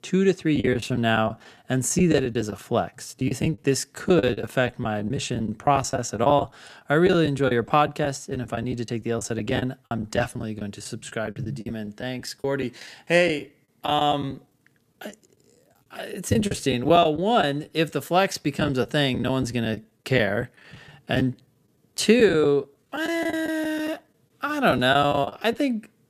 Two to three years from now, and see that it is a flex. Do you think this could affect my admission process at all? I really enjoy your podcast, and if I need to take the LSAT again, I'm definitely going to subscribe to the Demon. Thanks, Gordy. Hey, um, it's interesting. Well, one, if the flex becomes a thing, no one's going to care. And two, eh, I don't know. I think